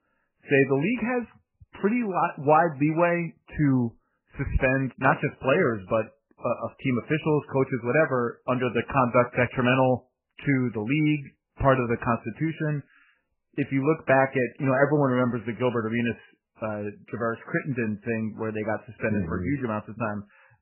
say the league has pretty li- wide leeway to suspend not just players, but of team officials, coaches whatever under the conduct detrimental to the league part of the constitution. If you look back at, you know, everyone remembers the Gilbert Arenas uh Javaris Crittenden thing where they got suspended mm-hmm. for huge amounts of time.